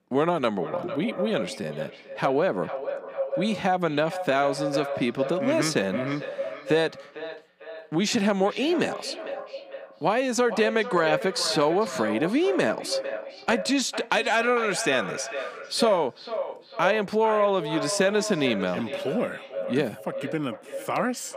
we're not number one. We, we understand that. However, we have enough thousands of people that mm-hmm, listen mm-hmm. that we should have more emails. Why is our demographic so afraid of emails? I just I, I don't understand this. So, I implore all of you to send us an email. I implore. Yeah. fuck you've been a forest?